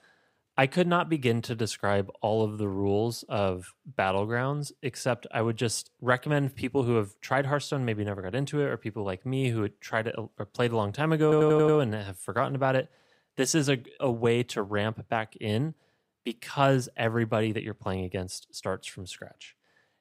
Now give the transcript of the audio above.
I could not begin to describe all of the rules of Battlegrounds, except I would just recommend people who have tried Hearthstone, maybe never got into it, or people like me who had tried it or played a long time ago and have forgotten about it. This is a, a way to ramp back in because everybody that you're playing against starts from scratch.